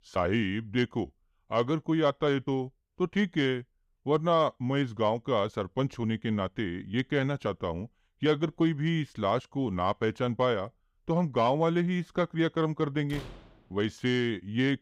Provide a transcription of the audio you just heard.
साहिब देखो अगर कोई आता है तो तो ठीक है वरना मैं इस गांव का सरपंच होने के नाते ये कहना चाहता हूँ कि अगर कोई भी इस लाश को ना पहचान पाया तो हम गांव वाले ही इसका क्रियाक्रम कर देंगे वैसे ये